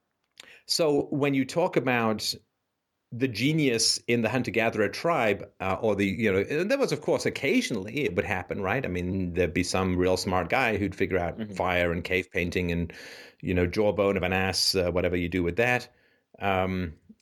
so when you talk about the genius in the hunter-gatherer tribe, uh, or the you know, and there was of course occasionally it would happen, right? I mean, there'd be some real smart guy who'd figure out mm-hmm. fire and cave painting and, you know, jawbone of an ass, uh, whatever you do with that. Um,